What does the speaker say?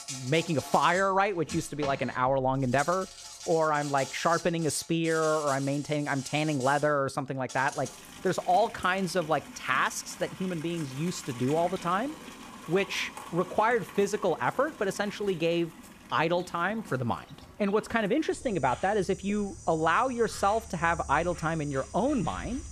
making a fire right which used to be like an hour long endeavor or i'm like sharpening a spear or i'm maintaining i'm tanning leather or something like that like there's all kinds of like tasks that human beings used to do all the time which required physical effort but essentially gave idle time for the mind and what's kind of interesting about that is if you allow yourself to have idle time in your own mind